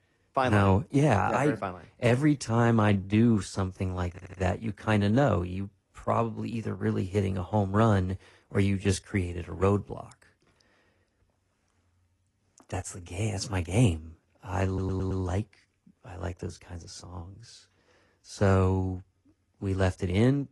Finally. Yeah, yeah, I very every time I do something like that, you kinda know you probably either really hitting a home run or you just created a roadblock. That's the game that's my game. I like I like those kinds of songs. So we left it in